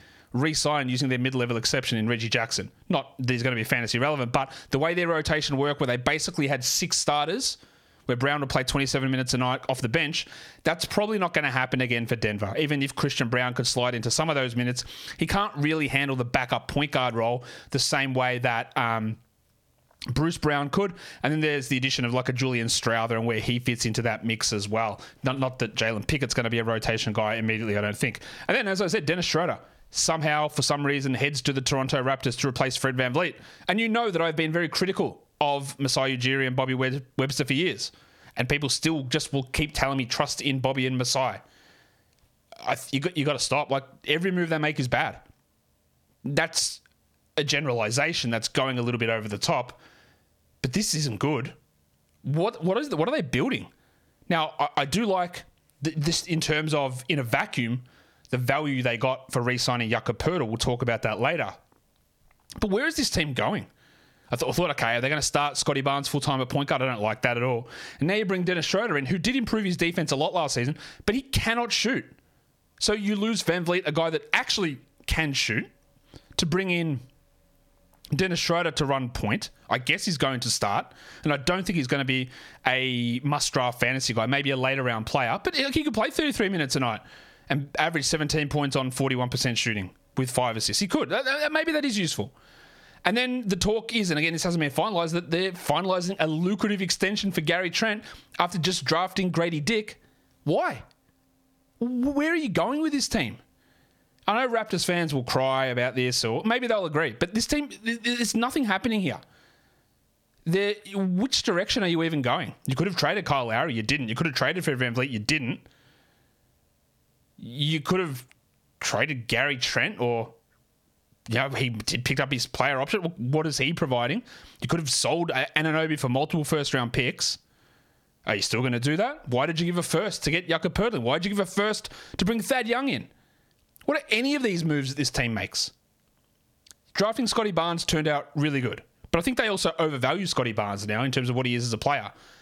Resign using their mid-level exception in Reggie Jackson. Not, that he's going to be fantasy relevant, but the way their rotation worked, where they basically had six starters, where Brown would play 27 minutes a night off the bench, that's probably not going to happen again for Denver. Even if Christian Brown could slide into some of those minutes, he can't really handle the backup point guard role the same way that um, Bruce Brown could. And then there's the addition of like a Julian Stroud and where he fits into that mix as well. Not, not that Jalen Pickett's going to be a rotation guy immediately, I don't think. And then as I said, Dennis Schroeder. Somehow, for some reason, heads to the Toronto Raptors to replace Fred Van Vliet. And you know that I've been very critical of Masai Ujiri and Bobby Webster for years. And people still just will keep telling me, trust in Bobby and Masai. Th- You've got, you got to stop. Like every move they make is bad. That's a generalization that's going a little bit over the top. But this isn't good. What, what, is the, what are they building? Now, I, I do like th- this in terms of in a vacuum the value they got for re signing Yucca Purdle. We'll talk about that later. But where is this team going? I, th- I thought okay, are they going to start Scotty Barnes full time at point guard? I don't like that at all. And now you bring Dennis Schroeder in, who did improve his defense a lot last season, but he cannot shoot. So you lose Fenvliet, a guy that actually can shoot, to bring in Dennis Schroeder to run point. I guess he's going to start. And I don't think he's going to be a must draft fantasy guy, maybe a later round player. But he could play 33 minutes a night and average 17 points on 41% shooting with five assists. He could. Maybe that is useful. And then the talk is, and again, this hasn't been finalized, that they're finalizing a lucrative extension for Gary Trent after just drafting Grady Dick. Why? Where are you going with this team? I know Raptors fans will cry about this, or maybe they'll agree, but this team, there's nothing happening here. There, which direction are you even going? You could have traded Kyle Lowry. You didn't. You could have traded for Van Vliet. You didn't. You could have traded Gary Trent or, you know, he picked up his player option. What is he providing? You could have sold Ananobi for multiple first-round picks. Are you still going to do that? Why did you give a first to get Yucca Perlin? Why did you give a first to bring Thad Young in? What are any of these moves that this team makes? Drafting Scotty Barnes turned out really good. But I think they also overvalue Scotty Barnes now in terms of what he is as a player.